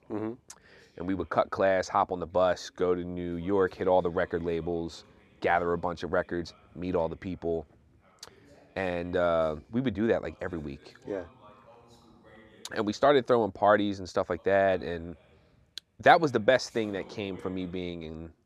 Mhm. And we would cut class, hop on the bus, go to New York, hit all the record labels, gather a bunch of records, meet all the people. And uh, we would do that like every week. Yeah. And we started throwing parties and stuff like that. And that was the best thing that came from me being in